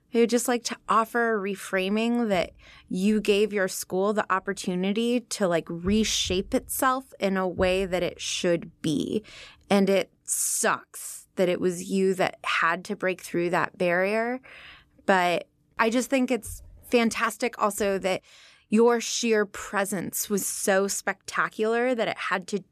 I would just like to offer a reframing that you gave your school the opportunity to like reshape itself in a way that it should be and it sucks that it was you that had to break through that barrier but i just think it's fantastic also that your sheer presence was so spectacular that it had to